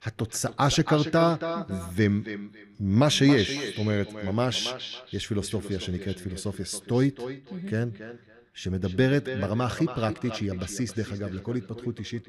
וה- וה- שקרתה, mm-hmm. ומה שיש, זאת אומרת, ממש יש פילוסופיה שנקראת פילוסופיה סטואית, mm-hmm. כן? שמדברת ברמה הכי פרקטית, שהיא הבסיס, דרך אגב, לכל התפתחות אישית.